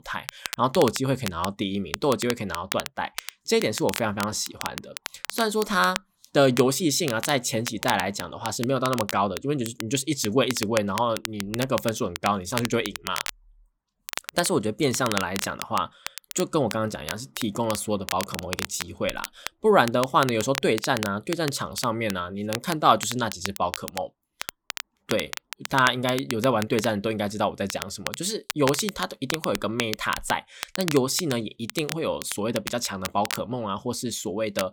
台，然后都有机会可以拿到第一名，都有机会可以拿到断带。这一点是我非常非常喜欢的。虽然说它。的游戏性啊，在前几代来讲的话是没有到那么高的，因为你、就是、你就是一直喂，一直喂，然后你那个分数很高，你上去就赢嘛。但是我觉得变相的来讲的话，就跟我刚刚讲一样，是提供了所有的宝可梦一个机会啦。不然的话呢，有时候对战呢、啊，对战场上面呢、啊，你能看到的就是那几只宝可梦，对。大家应该有在玩对战，都应该知道我在讲什么。就是游戏它都一定会有一个 meta 在，那游戏呢也一定会有所谓的比较强的宝可梦啊，或是所谓的